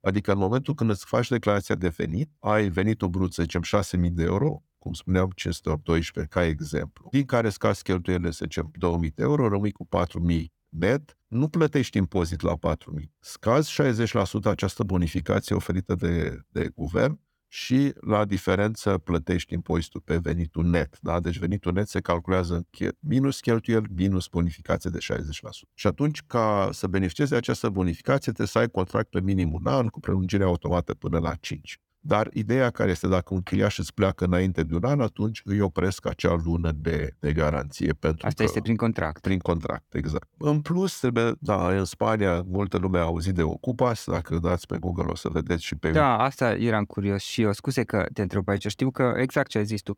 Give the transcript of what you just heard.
Adică în momentul când îți faci declarația de venit, ai venit o brut, să zicem, 6.000 de euro, cum spuneam, 512 ca exemplu, din care scazi cheltuielile, să zicem, 2.000 de euro, rămâi cu 4.000. Net nu plătești impozit la 4.000. Scazi 60% această bonificație oferită de, de, guvern și la diferență plătești impozitul pe venitul net. Da? Deci venitul net se calculează minus cheltuiel, minus bonificație de 60%. Și atunci, ca să beneficiezi de această bonificație, trebuie să ai contract pe minim un an cu prelungire automată până la 5. Dar ideea care este, dacă un chiriaș îți pleacă înainte de un an, atunci îi opresc acea lună de, de garanție. Pentru asta că, este prin contract. Prin contract, exact. În plus, trebuie, da, în Spania, multă lume a auzit de Ocupa, dacă dați pe Google o să vedeți și pe... Da, video. asta eram curios și eu scuze că te întreb aici, știu că exact ce ai zis tu.